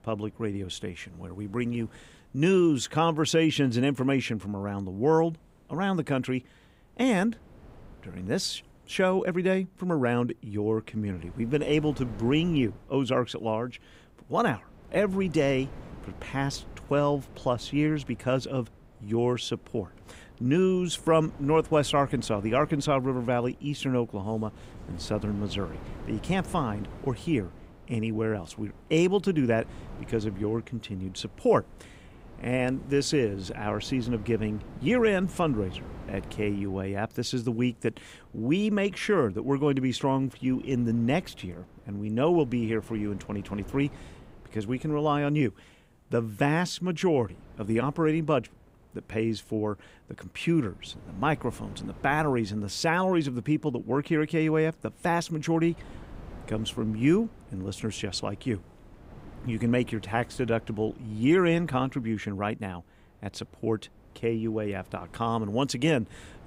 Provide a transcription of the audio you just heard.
public radio station where we bring you. News, conversations, and information from around the world, around the country, and during this show every day from around your community. We've been able to bring you Ozarks at Large for one hour every day for the past 12 plus years because of your support. News from Northwest Arkansas, the Arkansas River Valley, Eastern Oklahoma, and Southern Missouri that you can't find or hear anywhere else. We're able to do that because of your continued support. And this is our season of giving year end fundraiser at KUAF. This is the week that we make sure that we're going to be strong for you in the next year. And we know we'll be here for you in 2023 because we can rely on you. The vast majority of the operating budget that pays for the computers and the microphones and the batteries and the salaries of the people that work here at KUAF, the vast majority comes from you and listeners just like you. You can make your tax deductible year end contribution right now at supportkuaf.com. And once again,